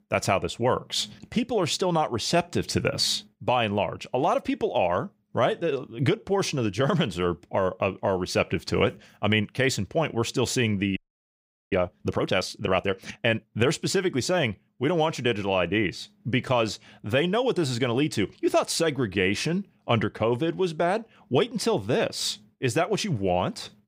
That's how this works. People are still not receptive to this by and large. A lot of people are right. A good portion of the Germans are are are receptive to it. I mean, case in point, we're still seeing the uh, the protests that are out there, and they're specifically saying we don't want your digital IDs because they know what this is going to lead to. You thought segregation under COVID was bad. Wait until this. Is that what you want?